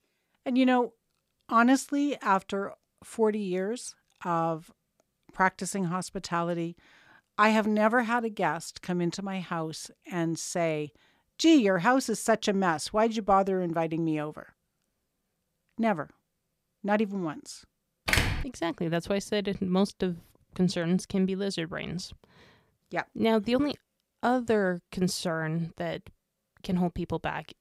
And you know, honestly, after 40 years of practicing hospitality, I have never had a guest come into my house and say, gee, your house is such a mess. Why'd you bother inviting me over? Never. Not even once. Exactly. That's why I said most of concerns can be lizard brains. Yeah. Now, the only other concern that can hold people back